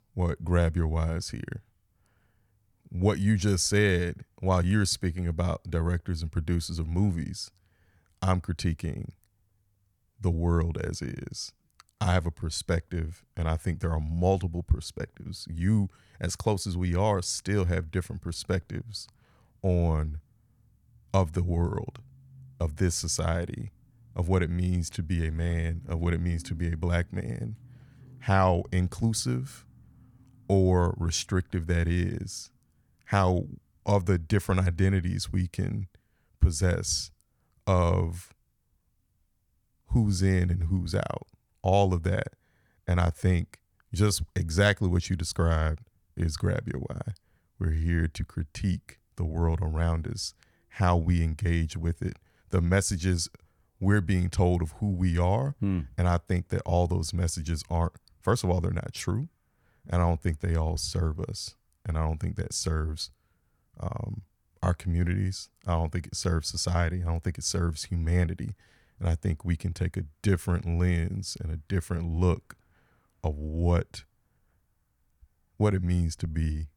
what grab your eyes here. What you just said, while you're speaking about directors and producers of movies, I'm critiquing the world as is. I have a perspective and I think there are multiple perspectives. You as close as we are still have different perspectives on of the world, of this society, of what it means to be a man, of what it means to be a black man, how inclusive or restrictive that is, how of the different identities we can possess of who's in and who's out. All of that. And I think just exactly what you described is grab your why. We're here to critique the world around us, how we engage with it, the messages we're being told of who we are. Hmm. And I think that all those messages aren't, first of all, they're not true. And I don't think they all serve us. And I don't think that serves um, our communities. I don't think it serves society. I don't think it serves humanity. And I think we can take a different lens and a different look of what what it means to be